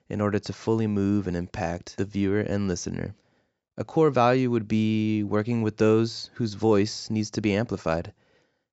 in order to fully move and impact the viewer and listener. A core value would be working with those whose voice needs to be amplified.